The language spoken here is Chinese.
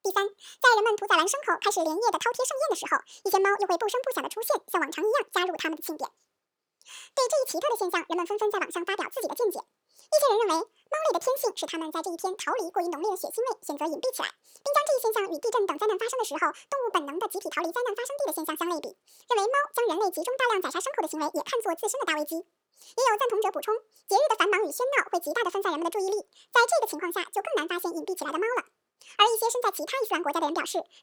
第三，在人们屠宰完牲口，开始连夜的饕餮盛宴的时候，一些猫又会不声不响地出现，像往常一样加入他们的庆典。对这一奇特的现象，人们纷纷在网上发表自己的见解。一些人认为，猫类的天性是它们在这一天逃离过于浓烈的血腥味，选择隐蔽起来，并将这一现象与地震等灾难发生的时候，动物本能的集体逃离灾难发生地的现象相类比，认为猫将人类集中大量宰杀牲口的行为也看作自身的大危机。也有赞同者补充。节日的繁忙与喧闹会极大地分散人们的注意力，在这个情况下，就更难发现隐蔽起来的猫了。而一些身在其他伊斯兰国家的人表示